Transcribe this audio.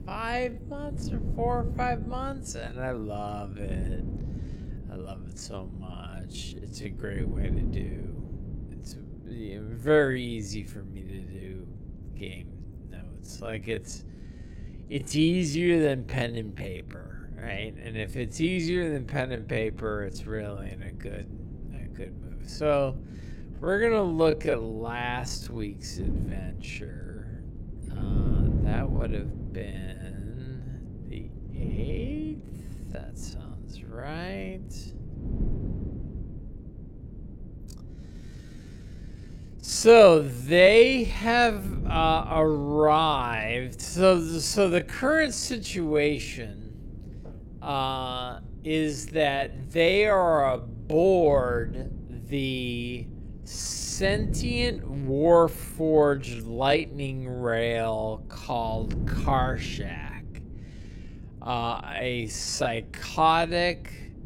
five months or four or five months and i love it i love it so much it's a great way to do it's very easy for me to do game notes like it's it's easier than pen and paper right and if it's easier than pen and paper it's really in a good a good move so we're going to look at last week's adventure uh, that would have been the eighth that sounds right so they have uh, arrived. So, so the current situation uh, is that they are aboard the sentient warforged lightning rail called Karshak, uh, a psychotic